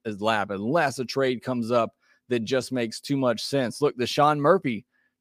lap, unless a trade comes up that just makes too much sense. Look, the Sean Murphy